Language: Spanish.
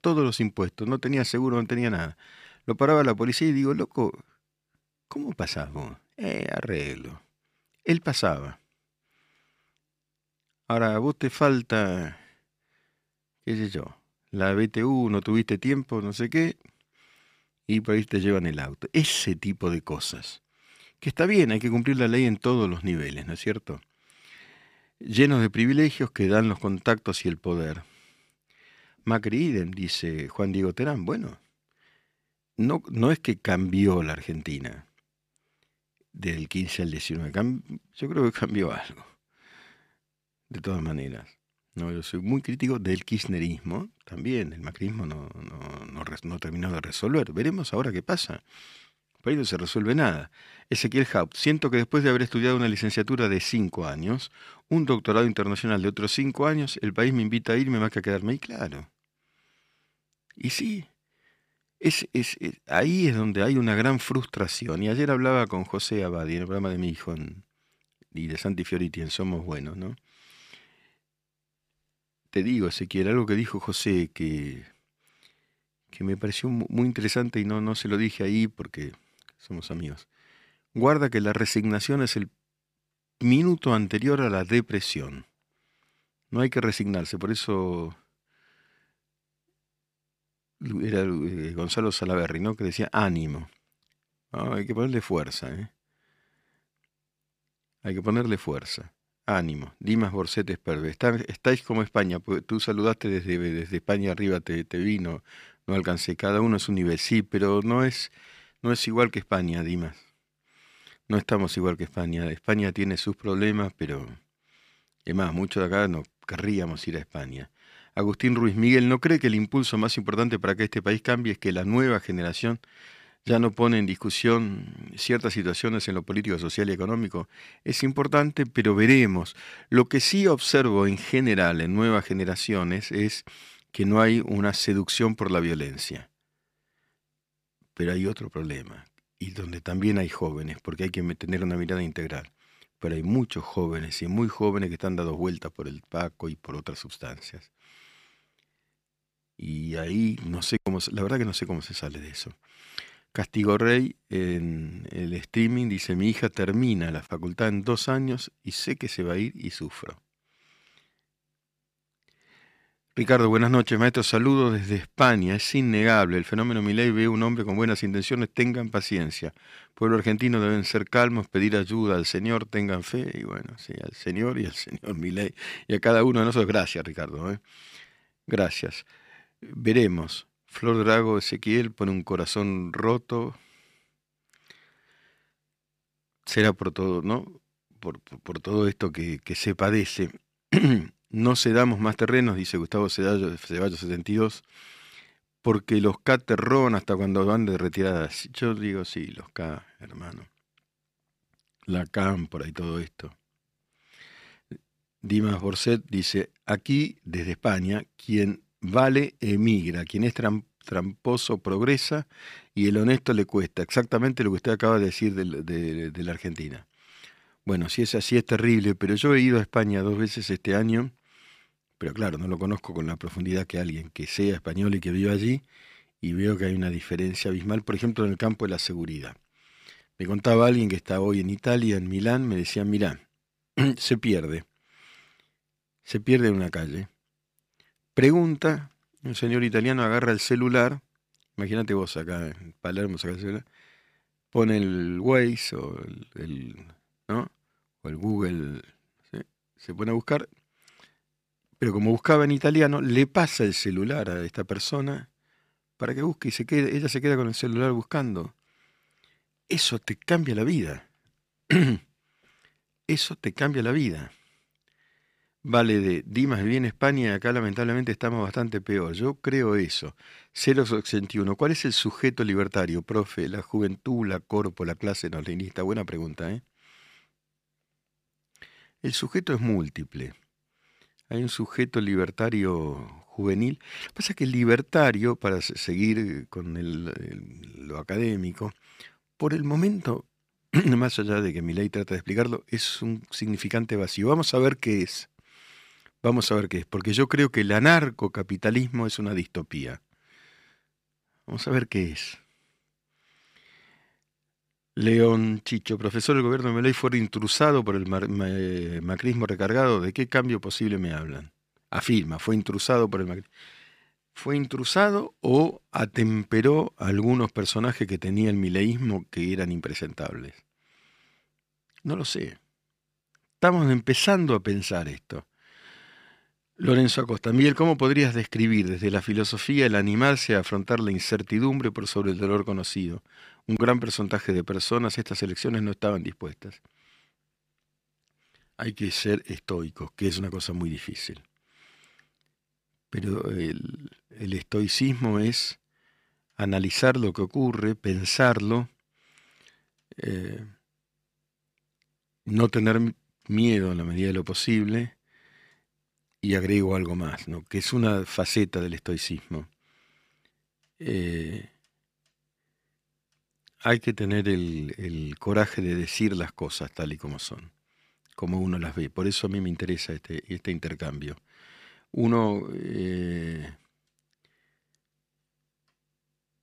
todos los impuestos, no tenía seguro, no tenía nada. Lo paraba la policía y digo, loco, ¿cómo pasás vos? Eh, arreglo. Él pasaba. Ahora, ¿a vos te falta, qué sé yo, la BTU, no tuviste tiempo, no sé qué, y por ahí te llevan el auto. Ese tipo de cosas. Que está bien, hay que cumplir la ley en todos los niveles, ¿no es cierto? Llenos de privilegios que dan los contactos y el poder. Macri Eden dice Juan Diego Terán, bueno, no, no es que cambió la Argentina del 15 al 19, yo creo que cambió algo, de todas maneras. No, yo soy muy crítico del kirchnerismo, también el macrismo no no, no, no, no terminado de resolver. Veremos ahora qué pasa pero no se resuelve nada. Ezequiel Haupt, siento que después de haber estudiado una licenciatura de cinco años, un doctorado internacional de otros cinco años, el país me invita a irme más que a quedarme y claro. Y sí, es, es, es, ahí es donde hay una gran frustración. Y ayer hablaba con José Abadi en el programa de Mi hijo y de Santi Fioriti en Somos Buenos. ¿no? Te digo, Ezequiel, algo que dijo José que, que me pareció muy interesante y no, no se lo dije ahí porque. Somos amigos. Guarda que la resignación es el minuto anterior a la depresión. No hay que resignarse, por eso era Gonzalo Salaberry, ¿no? Que decía: ánimo. No, hay que ponerle fuerza, ¿eh? Hay que ponerle fuerza. Ánimo. Dimas Borsetes Perbes. Está, estáis como España, tú saludaste desde, desde España arriba, te, te vino, no alcancé. Cada uno es un Sí, pero no es. No es igual que España, Dimas. No estamos igual que España. España tiene sus problemas, pero además, muchos de acá no querríamos ir a España. Agustín Ruiz Miguel no cree que el impulso más importante para que este país cambie, es que la nueva generación ya no pone en discusión ciertas situaciones en lo político, social y económico. Es importante, pero veremos. Lo que sí observo en general, en nuevas generaciones, es que no hay una seducción por la violencia pero hay otro problema y donde también hay jóvenes porque hay que tener una mirada integral pero hay muchos jóvenes y muy jóvenes que están dados vueltas por el paco y por otras sustancias y ahí no sé cómo la verdad que no sé cómo se sale de eso castigo rey en el streaming dice mi hija termina la facultad en dos años y sé que se va a ir y sufro Ricardo, buenas noches. Maestro, saludos desde España. Es innegable. El fenómeno Milei ve a un hombre con buenas intenciones. Tengan paciencia. Pueblo argentino deben ser calmos, pedir ayuda al Señor, tengan fe. Y bueno, sí, al Señor y al Señor Milei. Y a cada uno de nosotros. Gracias, Ricardo. Eh. Gracias. Veremos. Flor Drago Ezequiel pone un corazón roto. Será por todo, ¿no? Por, por todo esto que, que se padece. No cedamos más terrenos, dice Gustavo Ceballos, 72, porque los K roban hasta cuando van de retiradas. Yo digo, sí, los K, hermano. La cámpora y todo esto. Dimas Borset dice: aquí, desde España, quien vale emigra, quien es tramposo progresa y el honesto le cuesta. Exactamente lo que usted acaba de decir de, de, de la Argentina. Bueno, si es así, es terrible, pero yo he ido a España dos veces este año pero claro, no lo conozco con la profundidad que alguien que sea español y que viva allí, y veo que hay una diferencia abismal, por ejemplo en el campo de la seguridad. Me contaba alguien que estaba hoy en Italia, en Milán, me decía, mirá, se pierde, se pierde en una calle, pregunta, un señor italiano agarra el celular, imagínate vos acá en Palermo saca el celular, pone el Waze o el, ¿no? o el Google, ¿sí? se pone a buscar pero como buscaba en italiano le pasa el celular a esta persona para que busque y se quede ella se queda con el celular buscando eso te cambia la vida eso te cambia la vida vale de dimas bien españa y acá lamentablemente estamos bastante peor yo creo eso 081 cuál es el sujeto libertario profe la juventud la corpo la clase noslinista buena pregunta ¿eh? el sujeto es múltiple hay un sujeto libertario juvenil. Lo que pasa es que el libertario, para seguir con el, el, lo académico, por el momento, más allá de que mi ley trata de explicarlo, es un significante vacío. Vamos a ver qué es. Vamos a ver qué es. Porque yo creo que el anarcocapitalismo es una distopía. Vamos a ver qué es. León Chicho, profesor del gobierno de Melei, fue intrusado por el macrismo recargado. ¿De qué cambio posible me hablan? Afirma, fue intrusado por el macrismo. ¿Fue intrusado o atemperó a algunos personajes que tenía el mileísmo que eran impresentables? No lo sé. Estamos empezando a pensar esto. Lorenzo Acosta, Miguel, ¿cómo podrías describir desde la filosofía el animarse a afrontar la incertidumbre por sobre el dolor conocido? Un gran porcentaje de personas, estas elecciones no estaban dispuestas. Hay que ser estoicos, que es una cosa muy difícil. Pero el, el estoicismo es analizar lo que ocurre, pensarlo, eh, no tener miedo en la medida de lo posible, y agrego algo más, ¿no? que es una faceta del estoicismo. Eh, hay que tener el, el coraje de decir las cosas tal y como son, como uno las ve. Por eso a mí me interesa este, este intercambio. Uno.